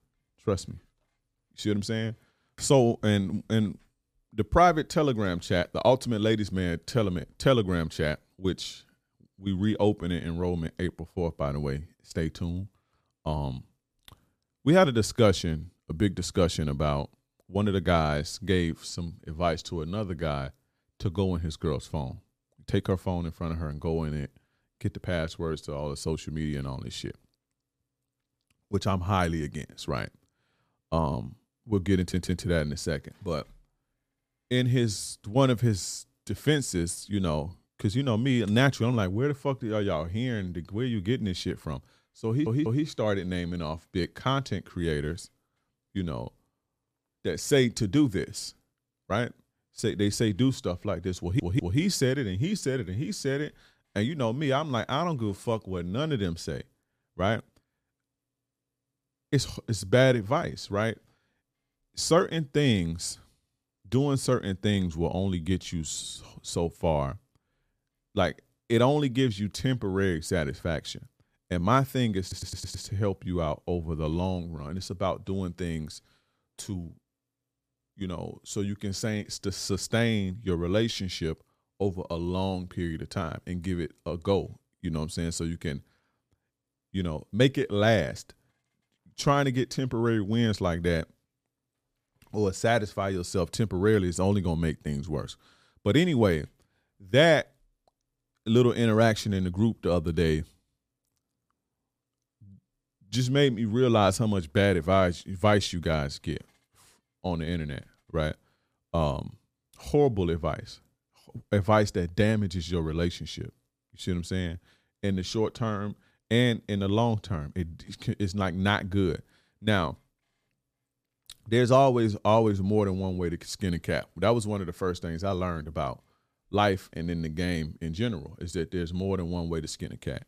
Trust me. You see what I'm saying? So, and and the private Telegram chat, the Ultimate Ladies Man Telegram chat, which we reopen in enrollment April 4th, by the way, stay tuned. Um, We had a discussion, a big discussion about. One of the guys gave some advice to another guy to go in his girl's phone, take her phone in front of her and go in it, get the passwords to all the social media and all this shit, which I'm highly against. Right? Um, we'll get into that in a second. But in his one of his defenses, you know, because you know me naturally, I'm like, where the fuck are y'all hearing? Where are you getting this shit from? So he started naming off big content creators, you know. That say to do this, right? Say they say do stuff like this. Well, he said it and he said it and he said it. And you know me, I'm like, I don't give a fuck what none of them say, right? It's it's bad advice, right? Certain things, doing certain things will only get you so, so far. Like it only gives you temporary satisfaction. And my thing is to help you out over the long run. It's about doing things to you know so you can say, to sustain your relationship over a long period of time and give it a go you know what i'm saying so you can you know make it last trying to get temporary wins like that or satisfy yourself temporarily is only going to make things worse but anyway that little interaction in the group the other day just made me realize how much bad advice, advice you guys give on the internet, right? Um, horrible advice, advice that damages your relationship. You see what I'm saying? In the short term and in the long term, it, it's like not good. Now, there's always, always more than one way to skin a cat. That was one of the first things I learned about life and in the game in general is that there's more than one way to skin a cat.